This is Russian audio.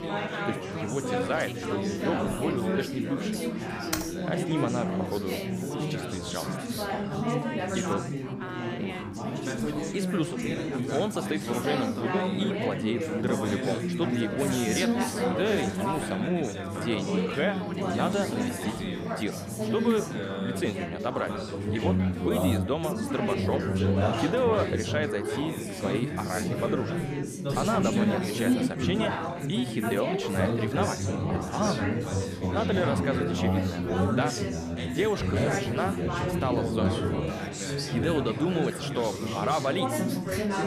То есть его терзает, что у нее был более успешный бывший. А с ним она, походу, чисто из жалости. И то, ну вы поняли. Из плюсов он состоит в оружейном клубе и владеет дробовиком, что для Японии редкость, да ему саму в день Х надо навестить тир, чтобы лицензию не отобрали. И вот, выйдя из дома с дробашом, Хидео решает зайти к своей оральной подружке. Она давно не отвечает на сообщения, и Хидео начинает ревновать. А там... Надо ли рассказывать очевидное? Да. Девушка заражена и стала зомби. Хидео додумывается, что пора валить.